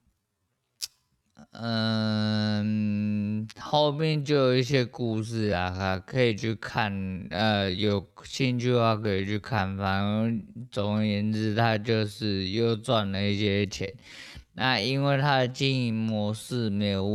，嗯，后面就有一些故事啊，可以去看。呃，有兴趣的话可以去看。反正总而言之，他就是又赚了一些钱。那因为他的经营模式没有